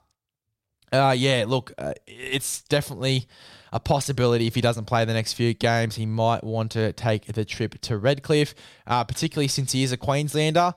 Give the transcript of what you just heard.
uh, yeah, look, uh, it's definitely a possibility if he doesn't play the next few games, he might want to take the trip to Redcliffe, uh, particularly since he is a Queenslander.